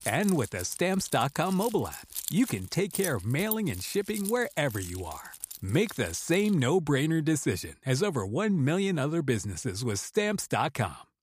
And with the Stamps.com mobile app, you can take care of mailing and shipping wherever you are. Make the same no brainer decision as over 1 million other businesses with Stamps.com.